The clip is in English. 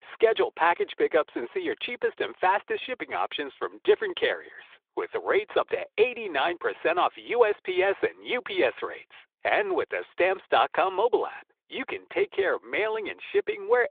Schedule package pickups and see your cheapest and fastest shipping options from different carriers. With rates up to 89% off USPS and UPS rates. And with the Stamps.com mobile app, you can take care of mailing and shipping